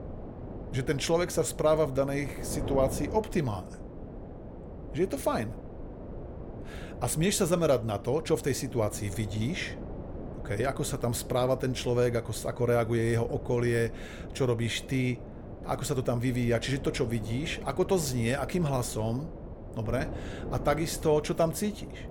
Že ten človek sa správa v danej situácii optimálne. Že je to fajn. A smieš sa zamerať na to, čo v tej situácii vidíš, okay. ako sa tam správa ten človek, ako, ako reaguje jeho okolie, čo robíš ty, ako sa to tam vyvíja. Čiže to, čo vidíš, ako to znie, akým hlasom. Dobre. A takisto, čo tam cítiš.